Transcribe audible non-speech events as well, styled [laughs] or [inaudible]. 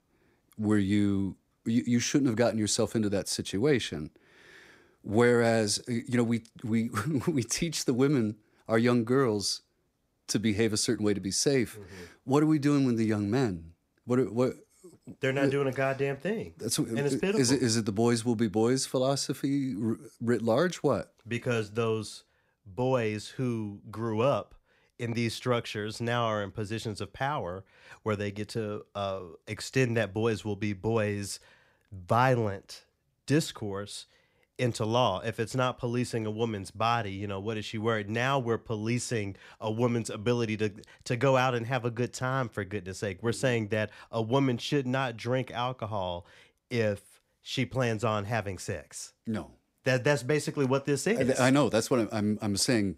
Were you, you, you shouldn't have gotten yourself into that situation. Whereas, you know, we, we, [laughs] we teach the women, our young girls, to behave a certain way to be safe. Mm-hmm. What are we doing with the young men? What are, what, they're not doing a goddamn thing. That's what, and it's pitiful. is it is it the boys will be boys philosophy writ large? What? Because those boys who grew up in these structures now are in positions of power where they get to uh, extend that boys will be boys violent discourse into law if it's not policing a woman's body you know what is she worried now we're policing a woman's ability to, to go out and have a good time for goodness sake we're saying that a woman should not drink alcohol if she plans on having sex no that, that's basically what this is i, I know that's what I'm, I'm, I'm saying